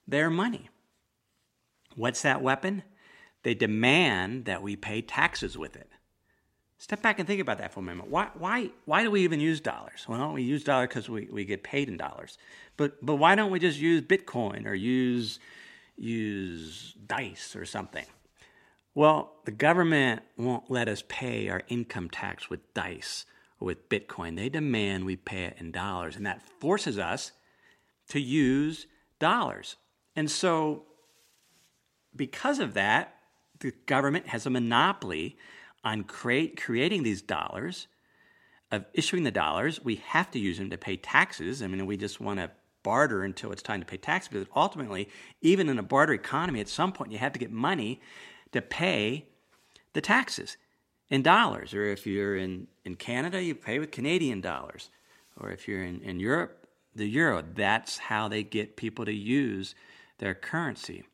their money. What's that weapon? They demand that we pay taxes with it. Step back and think about that for a moment. Why, why, why do we even use dollars? Well, don't we use dollars because we, we get paid in dollars. But, but why don't we just use Bitcoin or use, use dice or something? Well, the government won't let us pay our income tax with dice with bitcoin they demand we pay it in dollars and that forces us to use dollars and so because of that the government has a monopoly on create, creating these dollars of issuing the dollars we have to use them to pay taxes i mean we just want to barter until it's time to pay taxes but ultimately even in a barter economy at some point you have to get money to pay the taxes in dollars, or if you're in, in Canada, you pay with Canadian dollars. Or if you're in, in Europe, the euro. That's how they get people to use their currency.